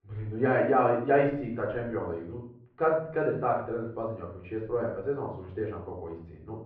jā, jā izcīnās tā championshipā. Nu, kad, kad ir tā, ka treniņš paziņo, ka viņš aizies prom no sezonas un viņš tiešām kaut ko izcīnīs? Nu,